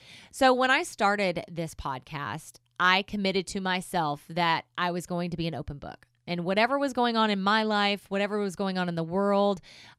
So, when I started this podcast, I committed to myself that I was going to be an open book and whatever was going on in my life, whatever was going on in the world,